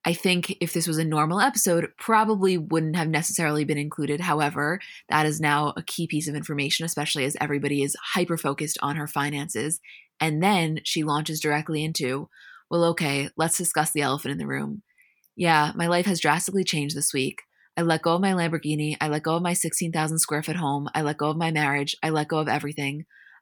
I think if this was a normal episode, probably wouldn't have necessarily been included. However, that is now a key piece of information, especially as everybody is hyper focused on her finances. And then she launches directly into, "Well, okay, let's discuss the elephant in the room." Yeah, my life has drastically changed this week. I let go of my Lamborghini. I let go of my sixteen thousand square foot home. I let go of my marriage. I let go of everything.